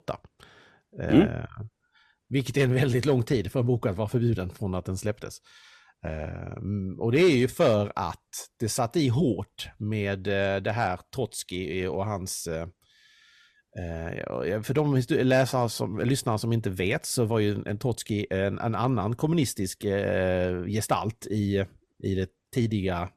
Eh, mm. Vilket är en väldigt lång tid för boken att vara förbjuden från att den släpptes. Och det är ju för att det satt i hårt med det här Totski och hans... För de läsare som, lyssnare som inte vet så var ju en Totski en, en annan kommunistisk gestalt i, i det tidiga